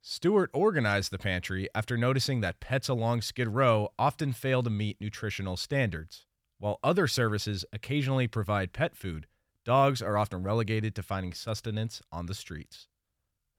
Stewart organized the pantry after noticing that pets along Skid Row often fail to meet nutritional standards. While other services occasionally provide pet food, dogs are often relegated to finding sustenance on the streets.